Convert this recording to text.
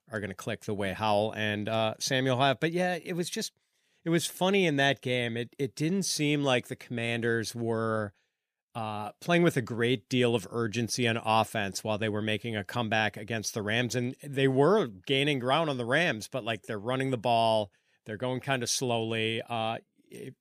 are going to click the way Howell and uh Samuel have. But yeah, it was just. It was funny in that game. It, it didn't seem like the commanders were uh, playing with a great deal of urgency on offense while they were making a comeback against the Rams. And they were gaining ground on the Rams, but like they're running the ball, they're going kind of slowly. Uh,